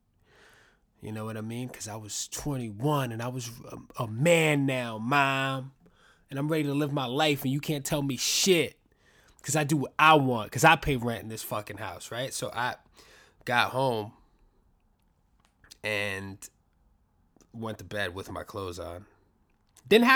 You know what I mean? Because I was 21 and I was a, a man now, mom. And I'm ready to live my life. And you can't tell me shit because I do what I want because I pay rent in this fucking house, right? So I. Got home and went to bed with my clothes on. Didn't